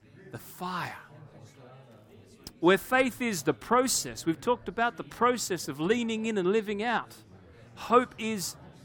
the fire. Where faith is the process, we've talked about the process of leaning in and living out. Hope is